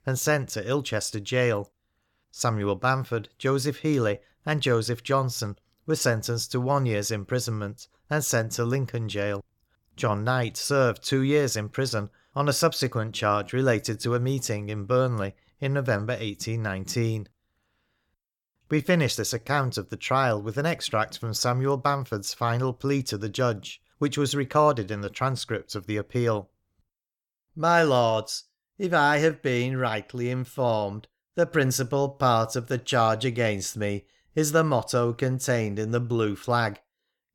and sent to ilchester gaol. samuel bamford, joseph healy, and joseph johnson were sentenced to one year's imprisonment, and sent to lincoln gaol. john knight served two years in prison on a subsequent charge related to a meeting in burnley in november, 1819. We finish this account of the trial with an extract from Samuel Bamford's final plea to the judge which was recorded in the transcript of the appeal: "My Lords, if I have been rightly informed the principal part of the charge against me is the motto contained in the blue